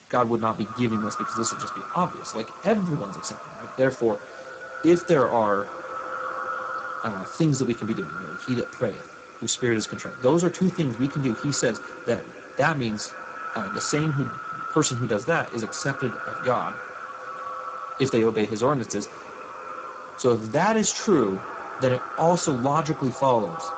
god would not be giving this because this would just be obvious like everyone's accepted right therefore if there are uh things that we can be doing right like he that prayeth whose spirit is contrite those are two things we can do he says that that means uh, the same who person who does that is accepted of god if they obey his ordinances. So, if that is true, then it also logically follows